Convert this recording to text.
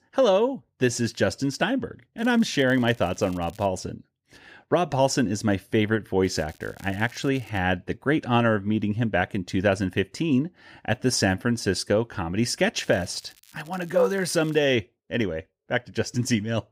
"Hello, this is Justin Steinberg, and I'm sharing my thoughts on Rob Paulson. Rob Paulson is my favorite voice actor. I actually had the great honor of meeting him back in 2015 at the San Francisco Comedy Sketch Fest. I want to go there someday. Anyway, back to Justin's email."